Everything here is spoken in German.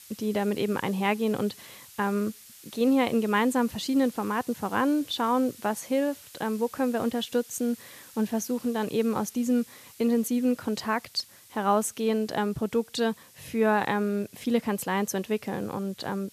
die damit eben einhergehen und ähm, gehen hier ja in gemeinsam verschiedenen Formaten voran, schauen, was hilft, äh, wo können wir unterstützen und versuchen dann eben aus diesem intensiven Kontakt herausgehend ähm, Produkte für ähm, viele Kanzleien zu entwickeln und ähm,